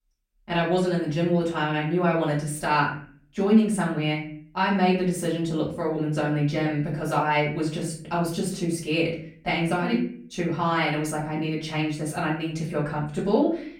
and I wasn't in the gym all the time and I knew I wanted to start joining somewhere I made the decision to look for a woman's only gym because I was just I was just too scared the anxiety too high, and it was like, I need to change this and I need to feel comfortable.